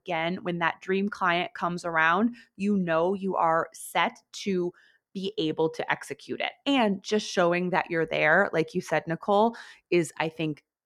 when that dream client comes around, you know you are set to be able to execute it. And just showing that you're there, like you said, Nicole, is I think